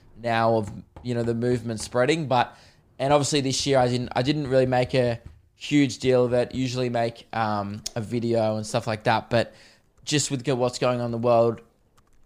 now of you know the movement spreading. But and obviously this year I didn't, I didn't really make a huge deal of it. Usually make um, a video and stuff like that. But just with what's going on in the world